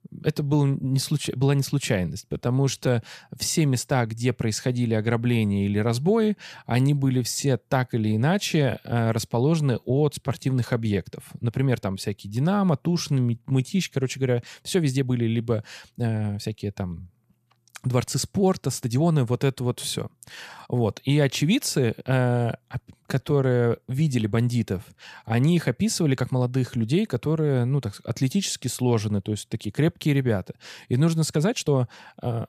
это была не случайность, потому что все места, где происходили ограбления или разбои, они были все так или иначе расположены от спортивных объектов. Например, там всякие динамо, туши, мытички, короче говоря, все везде были, либо всякие там дворцы спорта, стадионы, вот это вот все. Вот. и очевидцы которые видели бандитов они их описывали как молодых людей которые ну так атлетически сложены то есть такие крепкие ребята и нужно сказать что